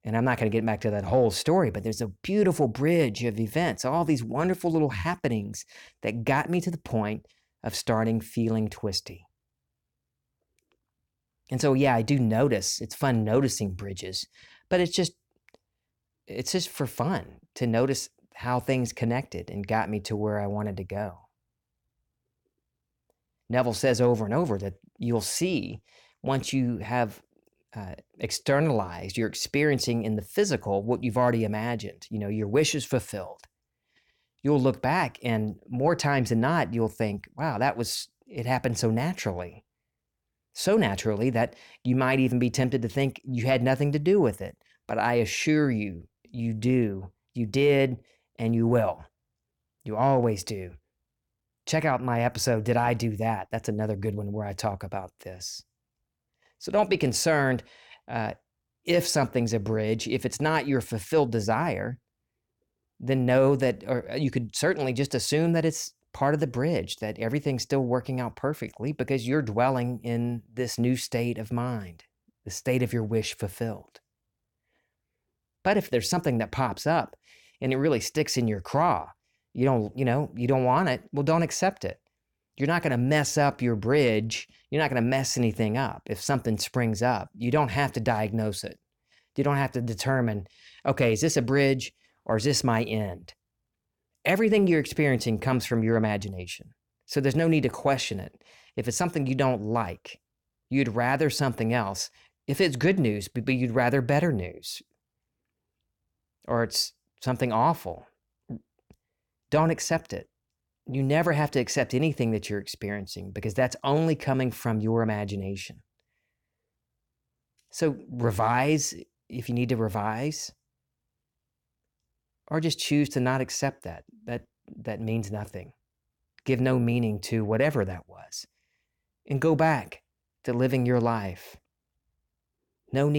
And I'm not going to get back to that whole story, but there's a beautiful bridge of events, all these wonderful little happenings that got me to the point of starting feeling twisty. And so yeah, I do notice. It's fun noticing bridges, but it's just it's just for fun to notice how things connected and got me to where i wanted to go. neville says over and over that you'll see once you have uh, externalized, you're experiencing in the physical what you've already imagined. you know, your wish is fulfilled. you'll look back and more times than not, you'll think, wow, that was, it happened so naturally. so naturally that you might even be tempted to think you had nothing to do with it. but i assure you, you do. you did. And you will. You always do. Check out my episode, Did I Do That? That's another good one where I talk about this. So don't be concerned uh, if something's a bridge. If it's not your fulfilled desire, then know that, or you could certainly just assume that it's part of the bridge, that everything's still working out perfectly because you're dwelling in this new state of mind, the state of your wish fulfilled. But if there's something that pops up and it really sticks in your craw, you don't you know you don't want it, well don't accept it. You're not gonna mess up your bridge, you're not gonna mess anything up if something springs up, you don't have to diagnose it. You don't have to determine, okay, is this a bridge or is this my end? Everything you're experiencing comes from your imagination. So there's no need to question it. If it's something you don't like, you'd rather something else. If it's good news, but you'd rather better news or it's something awful. Don't accept it. You never have to accept anything that you're experiencing because that's only coming from your imagination. So revise if you need to revise or just choose to not accept that. That that means nothing. Give no meaning to whatever that was and go back to living your life. No